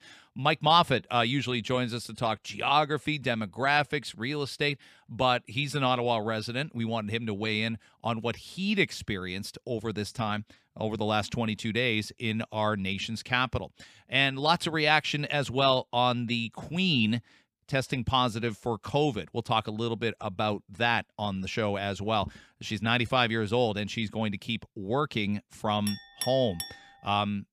Mike Moffat uh, usually joins us to talk geography, demographics, real estate, but he's an Ottawa resident. We wanted him to weigh in on what he'd experienced over this time, over the last 22 days in our nation's capital. And lots of reaction as well on the Queen. Testing positive for COVID. We'll talk a little bit about that on the show as well. She's 95 years old and she's going to keep working from home. Um,